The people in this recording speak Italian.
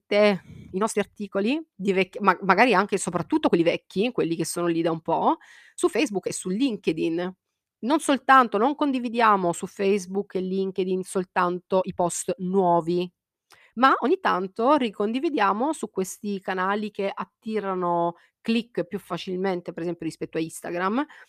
i nostri articoli, di vecchi, ma magari anche e soprattutto quelli vecchi, quelli che sono lì da un po' su Facebook e su LinkedIn. Non soltanto non condividiamo su Facebook e LinkedIn soltanto i post nuovi, ma ogni tanto ricondividiamo su questi canali che attirano. Clic più facilmente per esempio rispetto a Instagram,